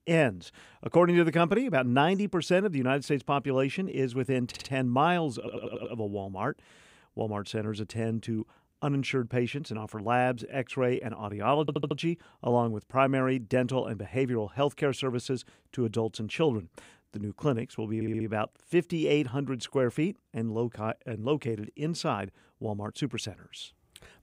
ends. According to the company, about 90% of the United States population is within 10 miles of a Walmart. Walmart centers attend to uninsured patients and offer labs, x ray, and audiology, along with primary dental and behavioral health care services to adults and children. The new clinics will be about 5,800 square feet and located inside Walmart supercenters.